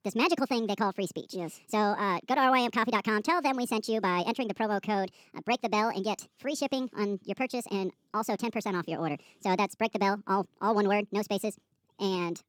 this magical thing they call free speech. Yes. So, uh, go to rymcoffee.com, tell them we sent you by entering the promo code uh, "break the bell" and get free shipping on your purchase and also 10% off your order. So, that's "break breakthebell, all all one word, no spaces, and